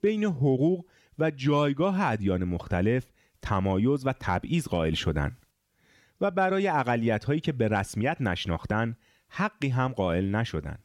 بین حقوق و جایگاه ادیان مختلف تمایز و تبعیض قائل شدند و برای اقلیت‌هایی که به رسمیت نشناختن حقی هم قائل نشدند